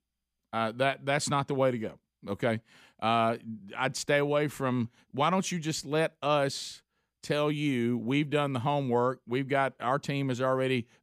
Uh, that that's not the way to go okay uh, i'd stay away from why don't you just let us tell you we've done the homework we've got our team has already